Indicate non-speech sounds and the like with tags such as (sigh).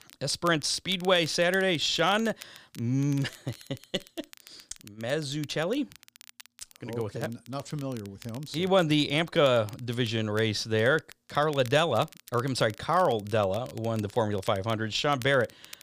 Esperance Speedway Saturday, Sean Mazzuchelli. (laughs) going to oh, go okay. with that. not familiar with him so. he won the amca division race there carla della or i'm sorry carl della won the formula 500 sean barrett